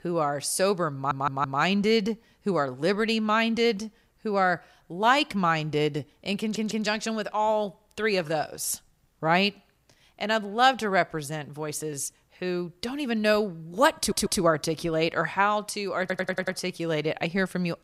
who are sober minded, who are liberty minded, who are like minded in conjunction with all three of those, right? And I'd love to represent voices who don't even know what to articulate or how to articulate it. I hear from you